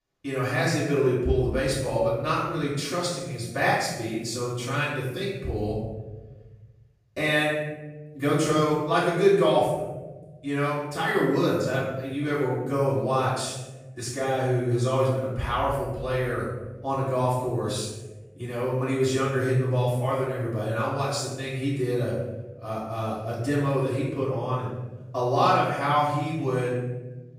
you know, has the ability to pull the baseball, but not really trusting his bat speed. So trying to think pull and go like a good golfer. You know Tiger Woods. I you ever go and watch this guy who has always been a powerful player on a golf course, you know, and when he was younger, hitting the ball farther than everybody. And I watched the thing he did a a, a demo that he put on and a lot of how he would